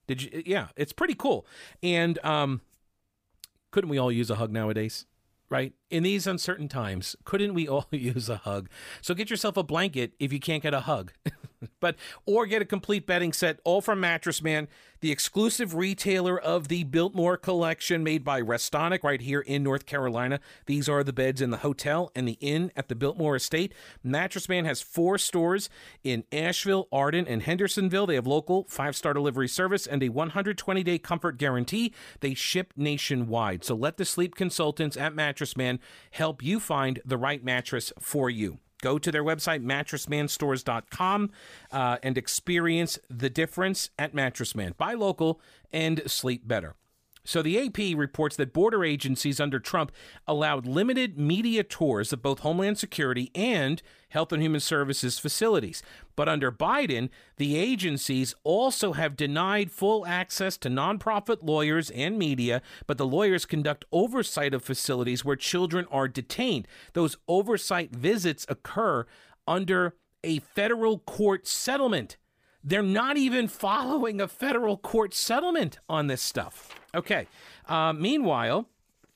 did you yeah it's pretty cool and um, couldn't we all use a hug nowadays right in these uncertain times, couldn't we all use a hug? So get yourself a blanket if you can't get a hug. but or get a complete bedding set all from Mattress Man, the exclusive retailer of the Biltmore collection made by Restonic right here in North Carolina. These are the beds in the hotel and the inn at the Biltmore estate. Mattress Man has four stores in Asheville, Arden, and Hendersonville. They have local five-star delivery service and a 120-day comfort guarantee. They ship nationwide. So let the sleep consultants at Mattress Man. Help you find the right mattress for you. Go to their website, mattressmanstores.com, uh, and experience the difference at Mattressman. Buy local and sleep better. So, the AP reports that border agencies under Trump allowed limited media tours of both Homeland Security and Health and Human Services facilities. But under Biden, the agencies also have denied full access to nonprofit lawyers and media, but the lawyers conduct oversight of facilities where children are detained. Those oversight visits occur under a federal court settlement. They're not even following a federal court settlement on this stuff. Okay. Uh, meanwhile,